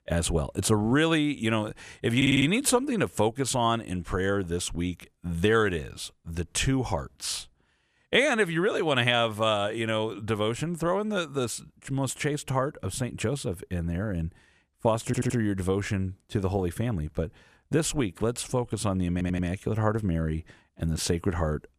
as well. It's a really, you know, if you need something to focus on in prayer this week, there it is the two hearts. And if you really want to have, uh, you know, devotion, throw in the, the most chaste heart of St. Joseph in there and foster your devotion to the Holy Family. But this week, let's focus on the Immaculate Heart of Mary and the Sacred Heart